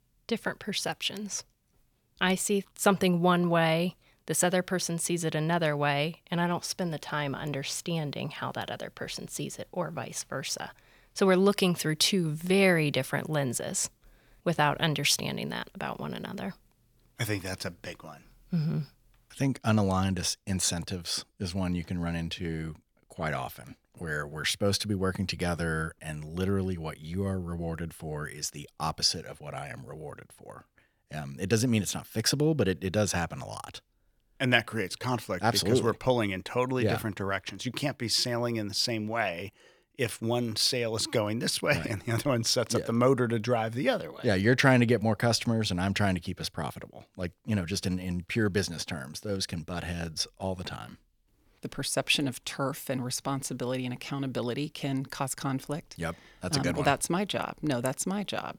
Different perceptions. I see something one way. This other person sees it another way, and I don't spend the time understanding how that other person sees it, or vice versa. So we're looking through two very different lenses without understanding that about one another. I think that's a big one. Mm-hmm. I think unaligned incentives is one you can run into quite often where we're supposed to be working together, and literally what you are rewarded for is the opposite of what I am rewarded for. Um, it doesn't mean it's not fixable, but it, it does happen a lot. And that creates conflict Absolutely. because we're pulling in totally yeah. different directions. You can't be sailing in the same way if one sail is going this way right. and the other one sets yeah. up the motor to drive the other way. Yeah, you're trying to get more customers and I'm trying to keep us profitable. Like, you know, just in, in pure business terms, those can butt heads all the time. The perception of turf and responsibility and accountability can cause conflict. Yep, that's um, a good one. Well, that's my job. No, that's my job.